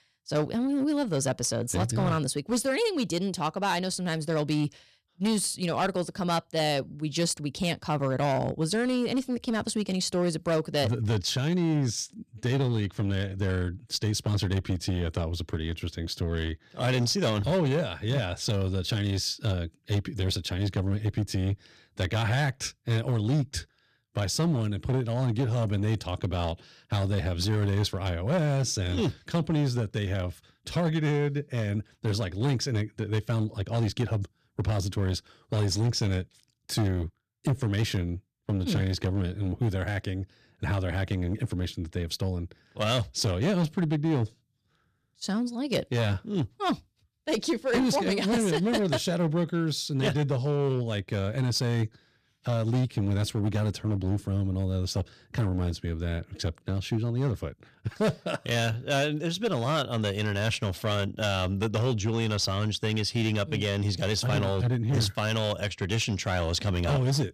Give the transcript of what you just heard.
So we, we love those episodes. They Lots do. going on this week. Was there anything we didn't talk about? I know sometimes there'll be news, you know, articles that come up that we just we can't cover at all. Was there any anything that came out this week? Any stories that broke? That the, the Chinese data leak from the, their state-sponsored APT, I thought was a pretty interesting story. Oh, I didn't see that one. Oh yeah, yeah. So the Chinese uh, AP there's a Chinese government APT that got hacked and, or leaked. By someone and put it all on GitHub, and they talk about how they have zero days for iOS and mm. companies that they have targeted. And there's like links in it. They, they found like all these GitHub repositories with all these links in it to information from the mm. Chinese government and who they're hacking and how they're hacking and information that they have stolen. Wow. So, yeah, it was a pretty big deal. Sounds like it. Yeah. Mm. Oh, thank you for and informing just, remember us. Remember the shadow brokers and they yeah. did the whole like uh, NSA. Uh, leak and when that's where we got eternal blue from and all that other stuff kind of reminds me of that except now she's on the other foot yeah uh, there's been a lot on the international front um, the, the whole julian assange thing is heating up again he's got his final I didn't, I didn't hear. his final extradition trial is coming up oh is it